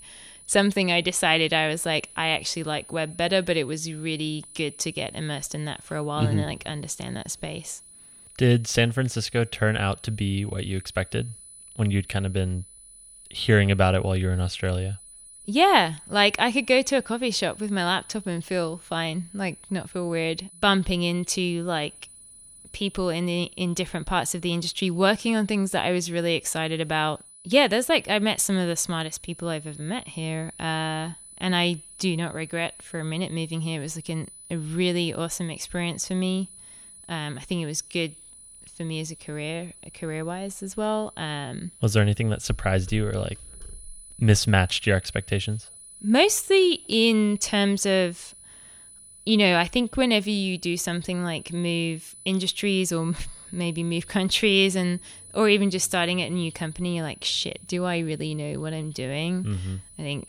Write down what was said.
something I decided I was like, I actually like web better, but it was really good to get immersed in that for a while mm-hmm. and then, like, understand that space. Did San Francisco turn out to be what you expected when you'd kind of been? hearing about it while you're in australia yeah like i could go to a coffee shop with my laptop and feel fine like not feel weird bumping into like people in the in different parts of the industry working on things that i was really excited about yeah there's like i met some of the smartest people i've ever met here uh, and i do not regret for a minute moving here it was like an, a really awesome experience for me um, i think it was good me as a career a career wise as well um was there anything that surprised you or like mismatched your expectations mostly in terms of you know I think whenever you do something like move industries or maybe move countries and or even just starting at a new company you're like shit do I really know what I'm doing mm-hmm. I think